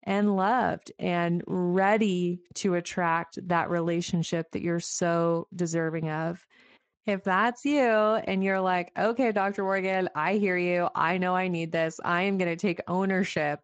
And loved, and ready to attract that relationship that you're so deserving of. If that's you and you're like, "Okay, Dr. Morgan, I hear you. I know I need this. I am going to take ownership